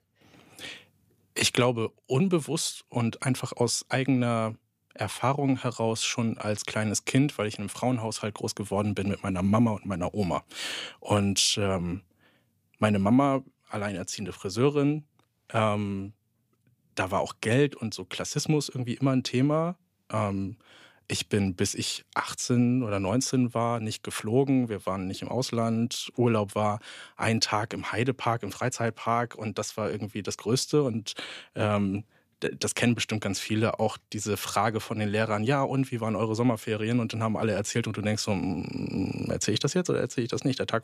Ich glaube, unbewusst und einfach aus eigener Erfahrung heraus schon als kleines Kind, weil ich in einem Frauenhaushalt groß geworden bin mit meiner Mama und meiner Oma. Und ähm, meine Mama, alleinerziehende Friseurin, ähm, da war auch Geld und so Klassismus irgendwie immer ein Thema. Ähm, ich bin bis ich 18 oder 19 war nicht geflogen. Wir waren nicht im Ausland. Urlaub war ein Tag im Heidepark, im Freizeitpark. Und das war irgendwie das Größte. Und ähm, das kennen bestimmt ganz viele auch diese Frage von den Lehrern. Ja, und wie waren eure Sommerferien? Und dann haben alle erzählt. Und du denkst so, erzähle ich das jetzt oder erzähle ich das nicht? Der Tag